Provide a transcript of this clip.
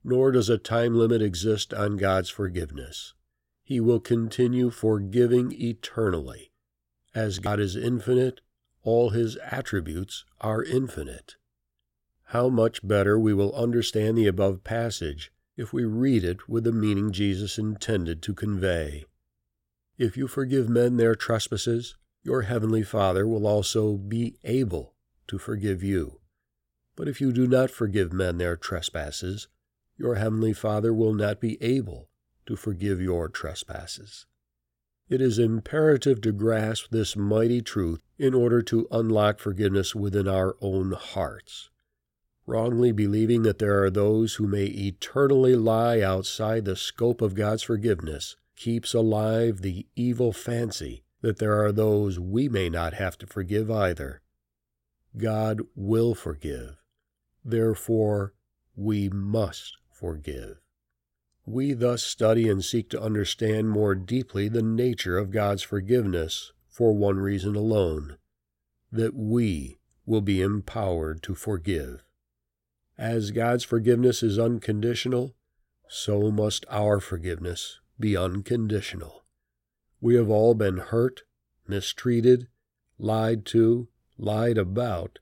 Nor does a time limit exist on God's forgiveness. He will continue forgiving eternally. As God is infinite, all His attributes are infinite. How much better we will understand the above passage if we read it with the meaning Jesus intended to convey. If you forgive men their trespasses, your Heavenly Father will also be able to forgive you. But if you do not forgive men their trespasses, your Heavenly Father will not be able to forgive your trespasses. It is imperative to grasp this mighty truth in order to unlock forgiveness within our own hearts. Wrongly believing that there are those who may eternally lie outside the scope of God's forgiveness, keeps alive the evil fancy that there are those we may not have to forgive either god will forgive therefore we must forgive we thus study and seek to understand more deeply the nature of god's forgiveness for one reason alone that we will be empowered to forgive as god's forgiveness is unconditional so must our forgiveness be unconditional. We have all been hurt, mistreated, lied to, lied about,